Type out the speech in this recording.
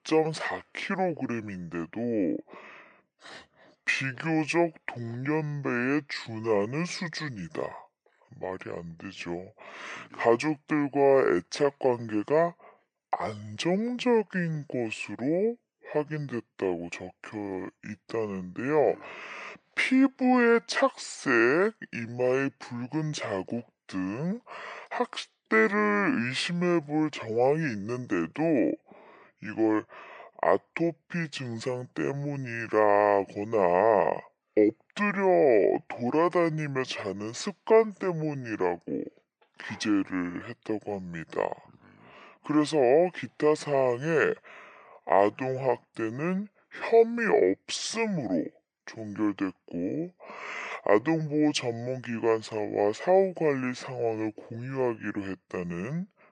9.4kg인데도, 비교적 동년배에 준하는 수준이다. 말이 안 되죠. 가족들과 애착관계가 안정적인 것으로 확인됐다고 적혀 있다는데요. 피부의 착색, 이마의 붉은 자국 등 학대를 의심해 볼 정황이 있는데도 이걸 아토피 증상 때문이라거나 엎드려 돌아다니며 자는 습관 때문이라고 기재를 했다고 합니다. 그래서 기타 사항에 아동학대는 혐의 없음으로 종결됐고 아동보호전문기관사와 사후관리 상황을 공유하기로 했다는